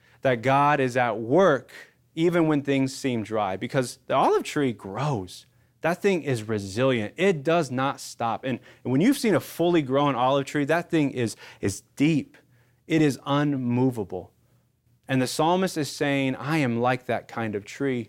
that God is at work even when things seem dry because the olive tree grows. That thing is resilient, it does not stop. And when you've seen a fully grown olive tree, that thing is, is deep, it is unmovable. And the psalmist is saying, I am like that kind of tree